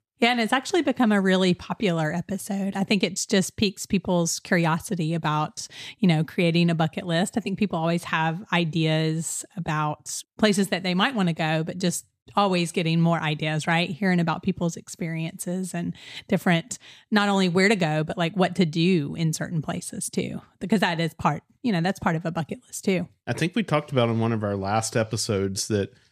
Yeah, and it's actually become a really popular episode. I think it just piques people's curiosity about, you know, creating a bucket list. I think people always have ideas about places that they might want to go, but just Always getting more ideas, right? Hearing about people's experiences and different not only where to go, but like what to do in certain places too, because that is part, you know, that's part of a bucket list too. I think we talked about in one of our last episodes that